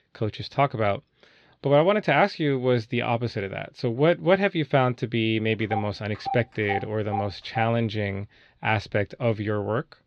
coaches talk about. But what I wanted to ask you was the opposite of that so what what have you found to be maybe the most unexpected or the most challenging aspect of your work,